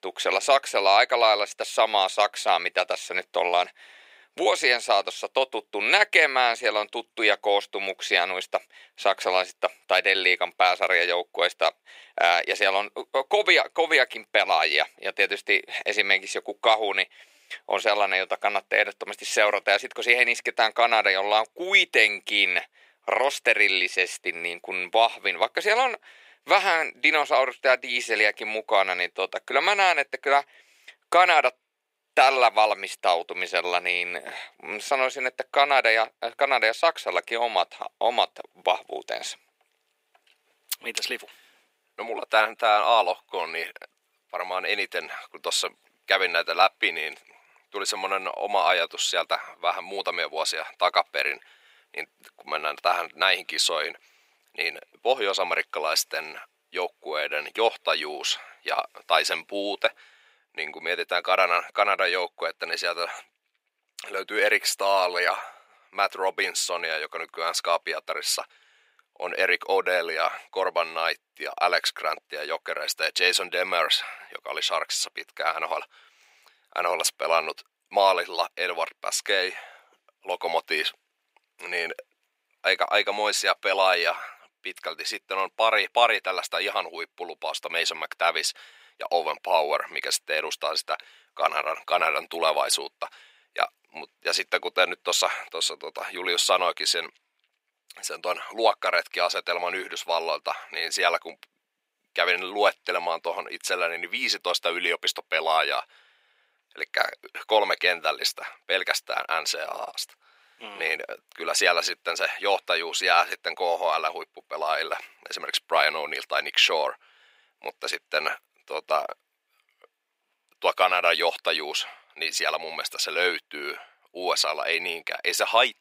Saksalla on aika lailla sitä samaa Saksaa, mitä tässä nyt ollaan vuosien saatossa totuttu näkemään. Siellä on tuttuja koostumuksia noista saksalaisista tai Delliikan pääsarjajoukkoista ja siellä on kovia, koviakin pelaajia ja tietysti esimerkiksi joku kahuni on sellainen, jota kannattaa ehdottomasti seurata. Ja sitten kun siihen isketään Kanada, jolla on kuitenkin rosterillisesti niin kuin vahvin, vaikka siellä on vähän dinosaurusta ja diiseliäkin mukana, niin tota, kyllä mä näen, että kyllä Kanada tällä valmistautumisella, niin sanoisin, että Kanada ja, Kanada ja Saksallakin omat, omat vahvuutensa. Mitäs Livu? No mulla tämä A-lohko niin varmaan eniten, kun tuossa kävin näitä läpi, niin Tuli semmoinen oma ajatus sieltä vähän muutamia vuosia takaperin, niin kun mennään tähän näihin kisoihin, niin pohjoisamerikkalaisten joukkueiden johtajuus ja tai sen puute, niin kun mietitään Kanadan, Kanadan joukkuetta, niin sieltä löytyy Eric Stahl ja Matt Robinsonia, joka nykyään tarissa on Eric O'Dell ja Corban Knight ja Alex Grant ja jokereista ja Jason Demers, joka oli Sharksissa pitkään ohalla. Hän olisi pelannut maalilla Edward Pasquet, Lokomotis, niin aika, aikamoisia pelaajia pitkälti. Sitten on pari, pari tällaista ihan huippulupausta, Mason McTavis ja Owen Power, mikä sitten edustaa sitä Kanadan, Kanadan tulevaisuutta. Ja, mut, ja, sitten kuten nyt tuossa tota Julius sanoikin sen, sen tuon luokkaretkiasetelman Yhdysvalloilta, niin siellä kun kävin luettelemaan tuohon itselläni, niin 15 yliopistopelaajaa, Eli kolme kentällistä pelkästään NCAA:sta. Mm. Niin kyllä siellä sitten se johtajuus jää sitten khl huippupelaajille esimerkiksi Brian O'Neill tai Nick Shore. Mutta sitten tuota, tuo Kanadan johtajuus, niin siellä mun mielestä se löytyy USA:lla ei niinkään. Ei se